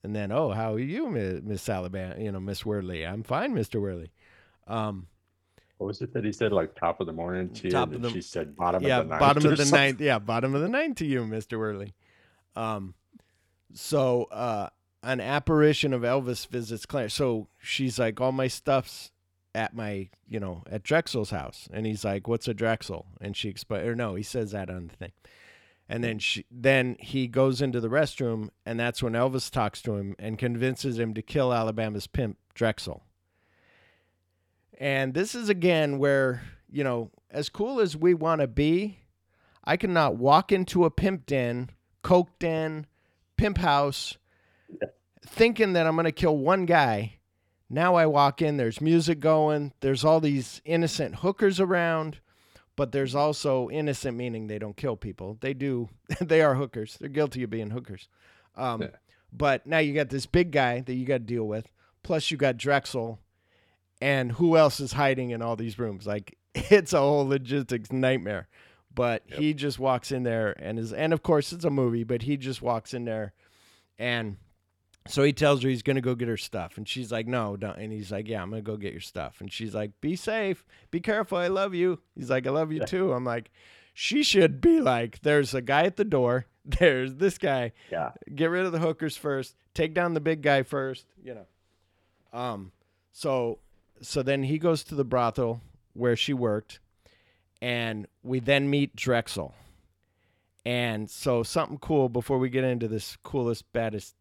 And then, oh, how are you, Miss Saliban? You know, Miss Worley. I'm fine, Mr. Worley. Um, what was it that he said, like, top of the morning to top you? And of the, she said bottom yeah, of the night. Yeah, bottom of the night to you, Mr. Worley. Um, so, uh, an apparition of Elvis visits Claire. So, she's like, all my stuff's at my, you know, at Drexel's house. And he's like, what's a Drexel? And she explains, or no, he says that on the thing and then she, then he goes into the restroom and that's when Elvis talks to him and convinces him to kill Alabama's pimp Drexel. And this is again where, you know, as cool as we want to be, I cannot walk into a pimp den, coke den, pimp house yeah. thinking that I'm going to kill one guy. Now I walk in, there's music going, there's all these innocent hookers around. But there's also innocent, meaning they don't kill people. They do. They are hookers. They're guilty of being hookers. Um, yeah. But now you got this big guy that you got to deal with. Plus, you got Drexel. And who else is hiding in all these rooms? Like, it's a whole logistics nightmare. But yep. he just walks in there and is. And of course, it's a movie, but he just walks in there and. So he tells her he's gonna go get her stuff, and she's like, "No," don't. and he's like, "Yeah, I'm gonna go get your stuff." And she's like, "Be safe, be careful, I love you." He's like, "I love you too." I'm like, "She should be like, there's a guy at the door. There's this guy. Yeah, get rid of the hookers first. Take down the big guy first. You know." Um, so, so then he goes to the brothel where she worked, and we then meet Drexel. And so something cool before we get into this coolest baddest